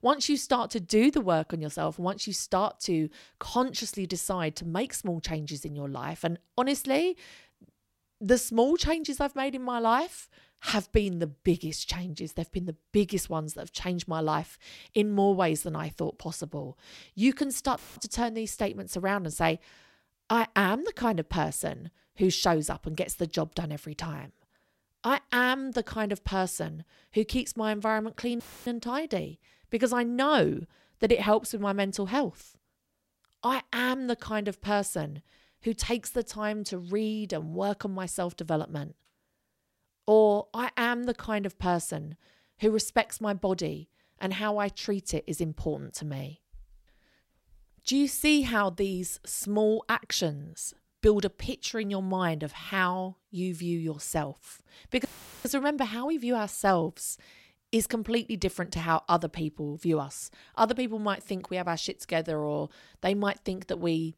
once you start to do the work on yourself once you start to consciously decide to make small changes in your life and honestly the small changes i've made in my life have been the biggest changes they've been the biggest ones that have changed my life in more ways than i thought possible you can start to turn these statements around and say i am the kind of person who shows up and gets the job done every time I am the kind of person who keeps my environment clean and tidy because I know that it helps with my mental health. I am the kind of person who takes the time to read and work on my self development. Or I am the kind of person who respects my body and how I treat it is important to me. Do you see how these small actions? Build a picture in your mind of how you view yourself. Because remember, how we view ourselves is completely different to how other people view us. Other people might think we have our shit together or they might think that we